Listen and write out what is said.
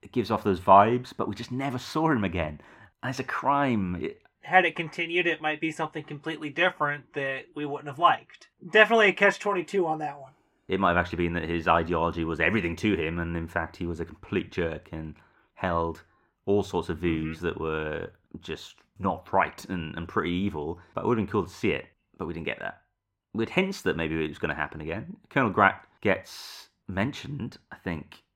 gives off those vibes, but we just never saw him again. As a crime, had it continued, it might be something completely different that we wouldn't have liked. Definitely a catch twenty two on that one. It might have actually been that his ideology was everything to him, and in fact, he was a complete jerk and held all sorts of views Mm -hmm. that were. Just not right and, and pretty evil, but it would have been cool to see it, but we didn't get that. We had hints that maybe it was going to happen again. Colonel Gratt gets mentioned, I think,